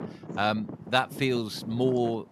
um that feels more